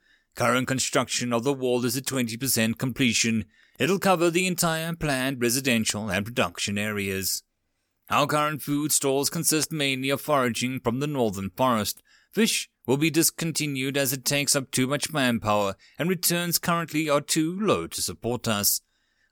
Current construction of the wall is at 20% completion. It'll cover the entire planned residential and production areas our current food stalls consist mainly of foraging from the northern forest. fish will be discontinued as it takes up too much manpower and returns currently are too low to support us.